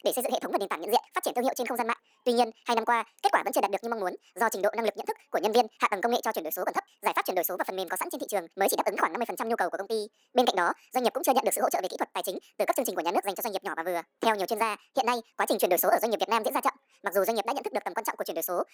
để xây dựng hệ thống và nền tảng nhận diện, phát triển thương hiệu trên không gian mạng. Tuy nhiên, hai năm qua, kết quả vẫn chưa đạt được như mong muốn do trình độ năng lực nhận thức của nhân viên hạ tầng công nghệ cho chuyển đổi số còn thấp. Giải pháp chuyển đổi số và phần mềm có sẵn trên thị trường mới chỉ đáp ứng khoảng 50% nhu cầu của công ty bên cạnh đó doanh nghiệp cũng chưa nhận được sự hỗ trợ về kỹ thuật tài chính từ các chương trình của nhà nước dành cho doanh nghiệp nhỏ và vừa theo nhiều chuyên gia hiện nay quá trình chuyển đổi số ở doanh nghiệp việt nam diễn ra chậm mặc dù doanh nghiệp đã nhận thức được tầm quan trọng của chuyển đổi số